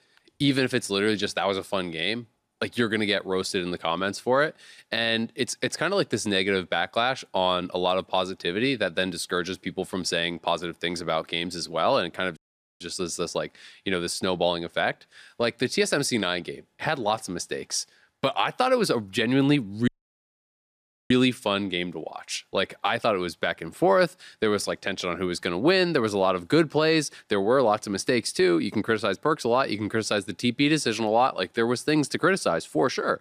even if it's literally just that was a fun game like you're gonna get roasted in the comments for it and it's, it's kind of like this negative backlash on a lot of positivity that then discourages people from saying positive things about games as well and it kind of just this like you know this snowballing effect like the tsmc9 game had lots of mistakes but i thought it was a genuinely really fun game to watch like i thought it was back and forth there was like tension on who was going to win there was a lot of good plays there were lots of mistakes too you can criticize perks a lot you can criticize the tp decision a lot like there was things to criticize for sure